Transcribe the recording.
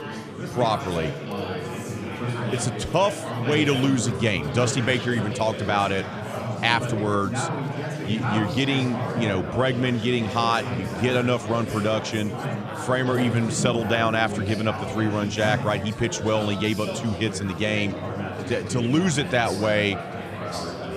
properly. It's a tough way to lose a game. Dusty Baker even talked about it afterwards. You, you're getting, you know, Bregman getting hot. You get enough run production. Framer even settled down after giving up the three run jack, right? He pitched well and he gave up two hits in the game to, to lose it that way.